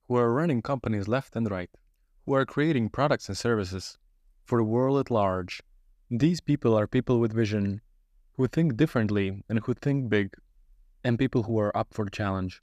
who are running companies left and right who are creating products and services for the world at large these people are people with vision who think differently and who think big and people who are up for the challenge